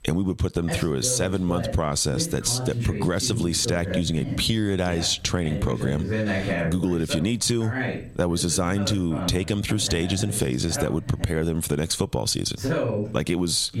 and we would put them through a seven month process that's that progressively stacked using a periodized training program google it if you need to that was designed to take them through stages and phases that would prepare them for the next football season like it was